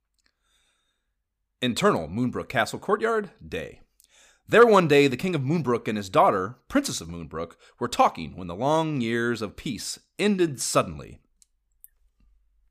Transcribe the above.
Internal Moonbrook Castle Courtyard Day. There, one day, the King of Moonbrook and his daughter, Princess of Moonbrook, were talking when the long years of peace ended suddenly.